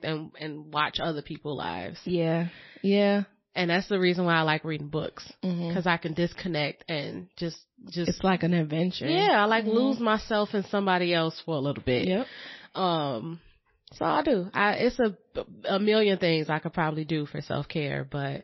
and, and watch other people's lives. Yeah. Yeah and that's the reason why i like reading books because mm-hmm. i can disconnect and just just it's like an adventure yeah i like mm-hmm. lose myself and somebody else for a little bit Yep. um so i do i it's a a million things i could probably do for self-care but